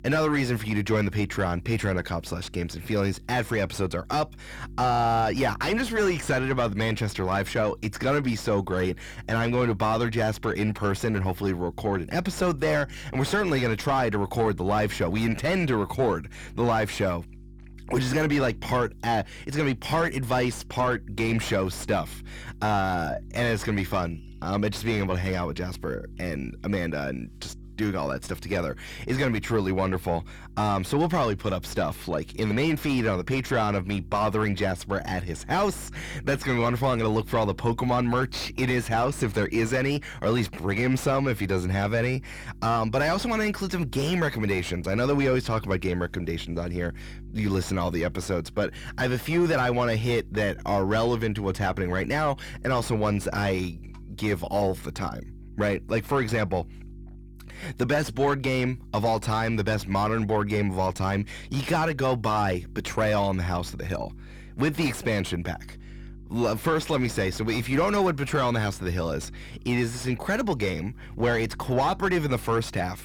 another reason for you to join the Patreon, Patreon.com/slash games and feelings. Ad free episodes are up. Uh, yeah, I'm just really excited about the Manchester live show. It's going to be so great. And I'm going to bother Jasper in person and hopefully record an episode there. And we're certainly going to try to record the live show. We intend to record the live show. Which is gonna be like part, uh, it's gonna be part advice, part game show stuff, uh, and it's gonna be fun. Um, it's just being able to hang out with Jasper and Amanda and just. Doing all that stuff together is going to be truly wonderful. Um, so, we'll probably put up stuff like in the main feed on the Patreon of me bothering Jasper at his house. That's going to be wonderful. I'm going to look for all the Pokemon merch in his house if there is any, or at least bring him some if he doesn't have any. Um, but I also want to include some game recommendations. I know that we always talk about game recommendations on here. You listen to all the episodes, but I have a few that I want to hit that are relevant to what's happening right now and also ones I give all the time, right? Like, for example, the best board game of all time the best modern board game of all time you gotta go buy betrayal in the house of the hill with the expansion pack first let me say so if you don't know what betrayal in the House of the hill is it is this incredible game where it's cooperative in the first half